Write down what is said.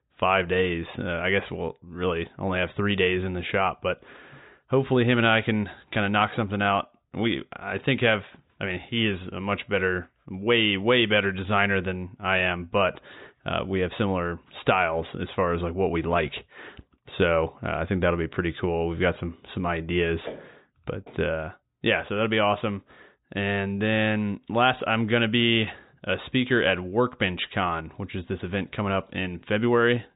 five days. Uh, I guess we'll really only have three days in the shop, but hopefully him and I can kind of knock something out. We, I think have. I mean, he is a much better, way way better designer than I am. But uh, we have similar styles as far as like what we like. So uh, I think that'll be pretty cool. We've got some some ideas, but uh, yeah, so that'll be awesome. And then last, I'm gonna be a speaker at workbench con which is this event coming up in february